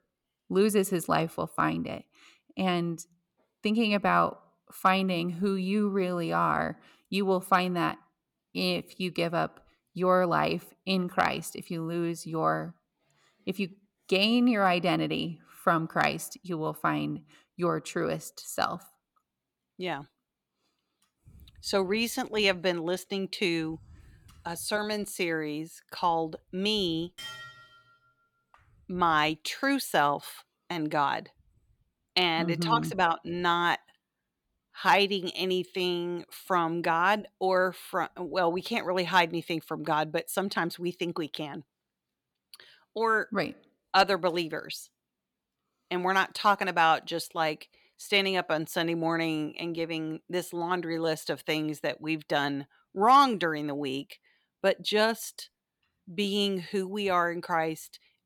loses his life will find it and thinking about finding who you really are you will find that if you give up your life in Christ, if you lose your, if you gain your identity from Christ, you will find your truest self. Yeah. So recently I've been listening to a sermon series called Me, My True Self and God. And mm-hmm. it talks about not. Hiding anything from God or from, well, we can't really hide anything from God, but sometimes we think we can. Or right. other believers. And we're not talking about just like standing up on Sunday morning and giving this laundry list of things that we've done wrong during the week, but just being who we are in Christ